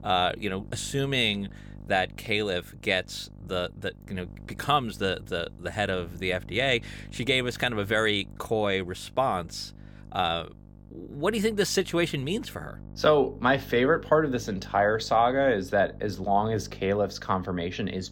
you know, assuming that Calif gets the, the you know becomes the the the head of the FDA, she gave us kind of a very coy response. Uh, what do you think this situation means for her so my favorite part of this entire saga is that as long as caliph's confirmation is